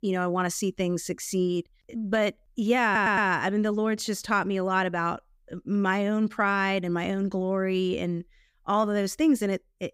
you know i want to see things succeed but yeah i mean the lord's just taught me a lot about my own pride and my own glory and all of those things and it, it